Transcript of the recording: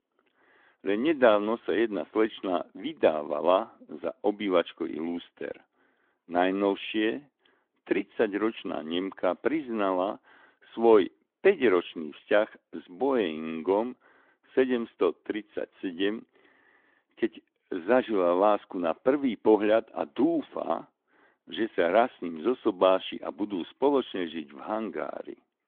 Len nedávno sa jedna slečna vydávala za obývačkový lúster. Najnovšie, 30-ročná Nemka priznala svoj. 5-ročný vzťah s Boeingom 737, keď zažila lásku na prvý pohľad a dúfa, že sa raz s ním zosobáši a budú spoločne žiť v hangári.